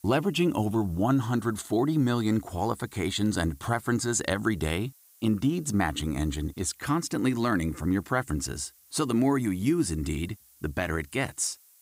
Leveraging over 140 million qualifications and preferences every day, Indeed's matching engine is constantly learning from your preferences. So the more you use Indeed, the better it gets.